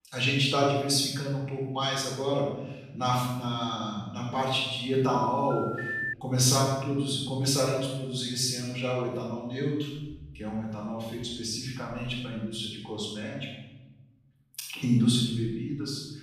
a gente está diversificando um pouco mais agora na, na, na parte de etanol. Começar a produzir, começaremos a produzir esse ano já o etanol neutro, que é um etanol feito especificamente para a indústria de cosmético e indústria de bebidas.